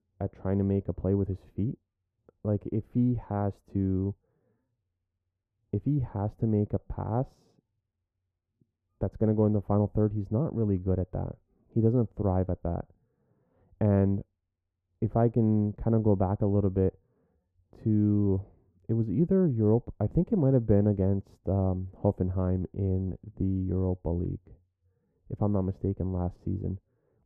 at trying to make a play with his feet. Like if he has to if he has to make a pass that's gonna go in the final third, he's not really good at that. He doesn't thrive at that. And if I can kind of go back a little bit. To it was either Europe. I think it might have been against um, Hoffenheim in the Europa League, if I'm not mistaken, last season,